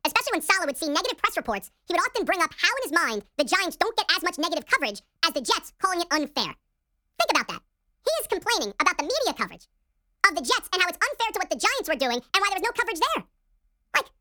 especially when Salah would see negative press reports. He would often bring up how, in his mind, the Giants don't get as much negative coverage as the Jets, calling it unfair. Think about that. He is complaining about the media coverage of the Jets and how it's unfair to what the Giants were doing and why there was no coverage there. Like